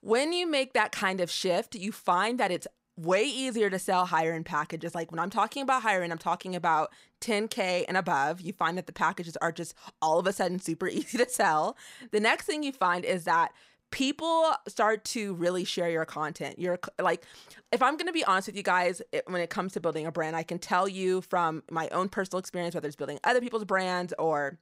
When you make that kind of shift, you find that it's way easier to sell higher end packages. Like when I'm talking about higher end, I'm talking about 10K and above. You find that the packages are just all of a sudden super easy to sell. The next thing you find is that people start to really share your content. You're like, if I'm going to be honest with you guys, it, when it comes to building a brand, I can tell you from my own personal experience, whether it's building other people's brands or